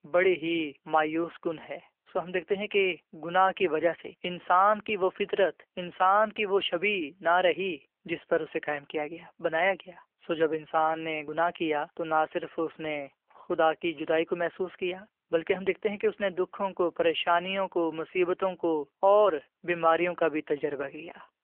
بڑے ہی مایوس کن ہے سو so, ہم دیکھتے ہیں کہ گناہ کی وجہ سے انسان کی وہ فطرت انسان کی وہ شبی نہ رہی جس پر اسے قائم کیا گیا بنایا گیا سو so, جب انسان نے گناہ کیا تو نہ صرف اس نے خدا کی جدائی کو محسوس کیا بلکہ ہم دیکھتے ہیں کہ اس نے دکھوں کو پریشانیوں کو مصیبتوں کو اور بیماریوں کا بھی تجربہ کیا